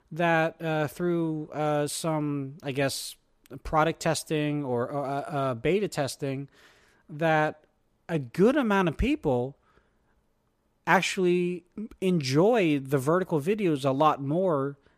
that uh, through uh, some, I guess, product testing or uh, uh, beta testing, that a good amount of people actually enjoy the vertical videos a lot more